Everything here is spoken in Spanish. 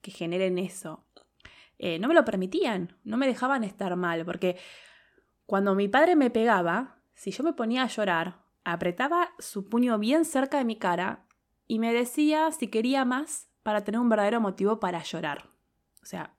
que generen eso. Eh, no me lo permitían, no me dejaban estar mal, porque cuando mi padre me pegaba, si yo me ponía a llorar, apretaba su puño bien cerca de mi cara y me decía si quería más para tener un verdadero motivo para llorar. O sea,